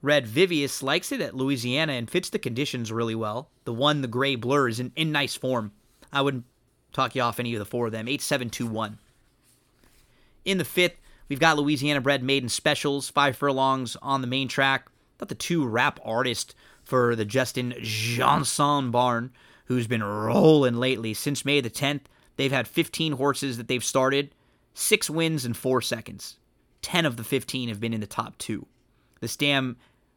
Red Vivius likes it at Louisiana and fits the conditions really well. The one the gray blur is in, in nice form. I wouldn't talk you off any of the four of them. Eight seven two one. In the fifth, we've got Louisiana Bread Maiden Specials, five furlongs on the main track. About the two rap artists for the Justin Janson Barn, who's been rolling lately. Since May the tenth, they've had fifteen horses that they've started, six wins and four seconds. Ten of the fifteen have been in the top two. The damn